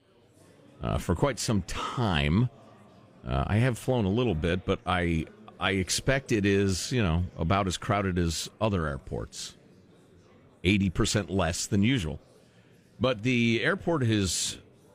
for quite some time. Uh, I have flown a little bit, but I, I expect it is, you know, about as crowded as other airports 80% less than usual. But the airport has